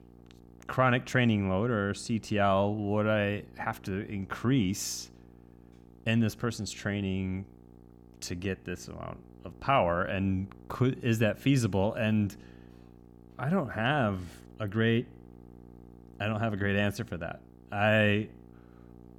chronic training load or CTL would i have to increase in this person's training to get this amount of power and could, is that feasible and i don't have a great I don't have a great answer for that. I